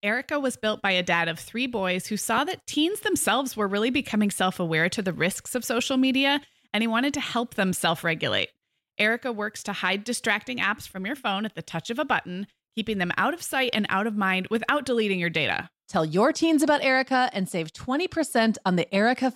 erica was built by a dad of three boys who saw that teens themselves were really becoming self-aware to the risks of social media and he wanted to help them self-regulate erica works to hide distracting apps from your phone at the touch of a button keeping them out of sight and out of mind without deleting your data Tell your teens about Erica and save 20% on the Erica